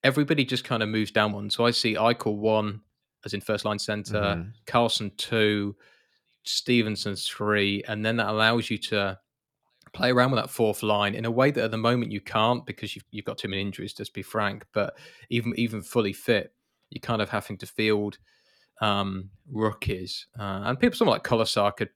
Everybody just kind of moves down one. So I see Eichel one as in first line center, mm-hmm. Carlson two, Stevenson three. And then that allows you to play around with that fourth line in a way that at the moment you can't because you've, you've got too many injuries, just be frank, but even even fully fit, you're kind of having to field um, rookies. Uh, and people someone like colossar could,